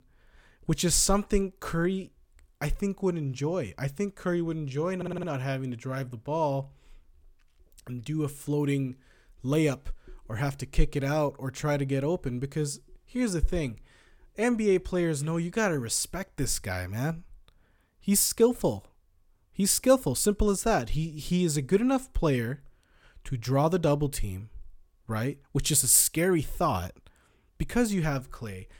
which is something Curry I think would enjoy. I think Curry would enjoy not having to drive the ball and do a floating Layup, or have to kick it out, or try to get open. Because here's the thing, NBA players know you gotta respect this guy, man. He's skillful. He's skillful. Simple as that. He he is a good enough player to draw the double team, right? Which is a scary thought because you have Clay,